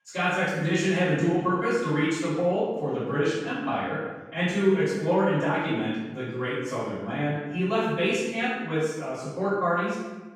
Scott's expedition had a dual purpose: to reach the pole for the British Empire and to explore and document the Great Southern Land. He left base camp with uh, support parties,